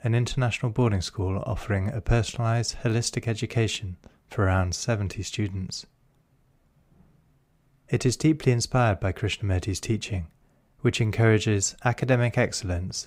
an international boarding school offering a personalised, holistic education for around 70 students. It is deeply inspired by Krishnamurti's teaching, which encourages academic excellence,